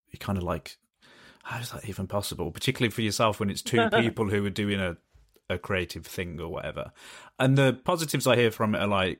you're kind of like how is that even possible particularly for yourself when it's two people who are doing a a creative thing or whatever, and the positives I hear from it are